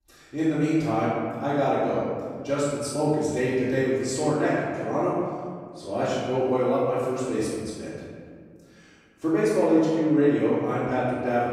in the meantime i got to go justin smoke is day to day with a sore neck in toronto so i should go oil up my first baseman's mitt for Baseball HQ Radio, I'm Patrick